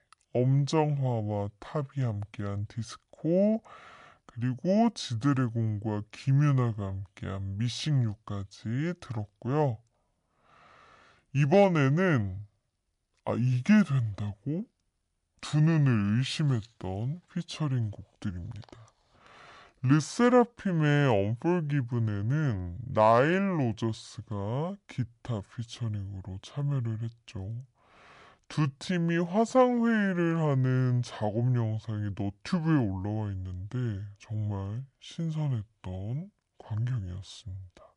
엄정화와 탑이 함께한 디스코, 그리고 지드래곤과 김윤아가 함께한 미싱 류까지 들었고요. 이번에는, 아, 이게 된다고? 두 눈을 의심했던 피처링 곡들입니다. 르세라핌의 엄폴 기분에는 나일 로저스가 기타 피처링으로 참여를 했죠. 두 팀이 화상회의를 하는 작업 영상이 너튜브에 올라와 있는데 정말 신선했던 광경이었습니다.